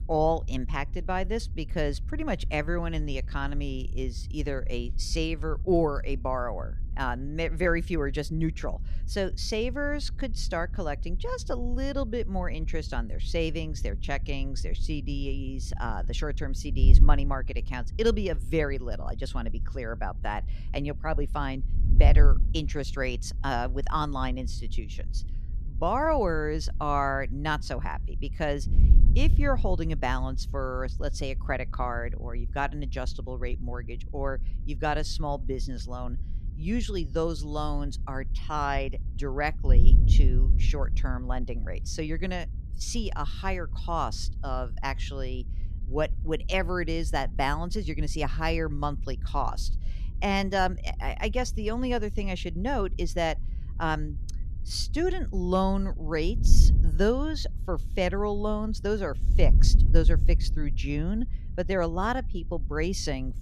all impacted by this because pretty much everyone in the economy is either a saver or a borrower. Uh, very few are just neutral. So, savers could start collecting just a little bit more interest on their savings, their checkings, their CDs, uh, the short term CDs, money market accounts. It'll be a very little. I just want to be clear about that. And you'll probably find better interest rates uh, with online institutions. Borrowers are not so happy because if you're holding a balance for, let's say, a credit card or you've got an adjustable rate mortgage or you've got a small business loan. Usually, those loans are tied directly to short-term lending rates, so you're going to see a higher cost of actually what whatever it is that balances. You're going to see a higher monthly cost, and um, I, I guess the only other thing I should note is that um, student loan rates, those for federal loans, those are fixed; those are fixed through June. But there are a lot of people bracing